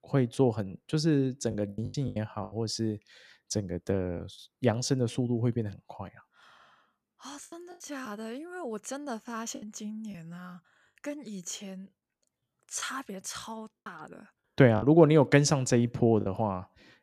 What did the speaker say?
会做很就是整个灵性也好，或是。整个的扬升的速度会变得很快啊！Oh, 真的假的？因为我真的发现今年啊，跟以前差别超大的。对啊，如果你有跟上这一波的话